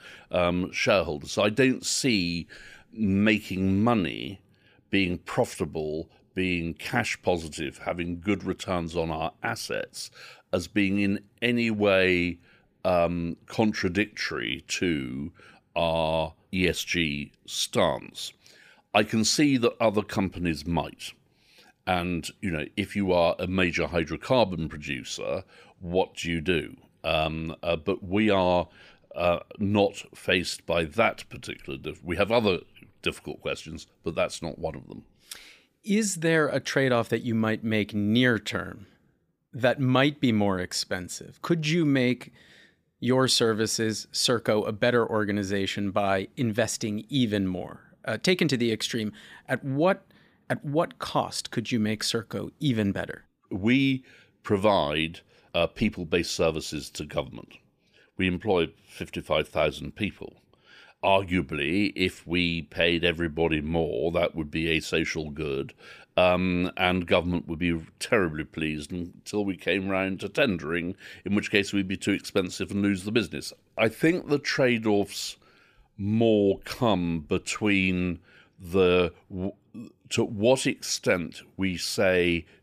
um, shareholders. So I don't see making money. Being profitable, being cash positive, having good returns on our assets, as being in any way um, contradictory to our ESG stance. I can see that other companies might. And, you know, if you are a major hydrocarbon producer, what do you do? Um, uh, but we are uh, not faced by that particular. Diff- we have other. Difficult questions, but that's not one of them. Is there a trade-off that you might make near term that might be more expensive? Could you make your services Circo a better organization by investing even more? Uh, taken to the extreme, at what at what cost could you make Circo even better? We provide uh, people-based services to government. We employ fifty-five thousand people arguably, if we paid everybody more, that would be a social good. Um, and government would be terribly pleased until we came round to tendering, in which case we'd be too expensive and lose the business. i think the trade-offs more come between the to what extent we say